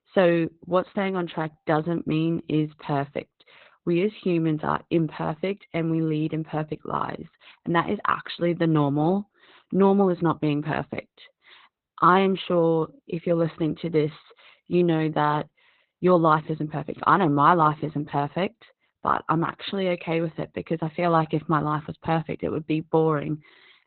So, what staying on track doesn't mean is perfect. We as humans are imperfect and we lead imperfect lives. And that is actually the normal. Normal is not being perfect. I am sure if you're listening to this, you know that your life isn't perfect. I know my life isn't perfect, but I'm actually okay with it because I feel like if my life was perfect, it would be boring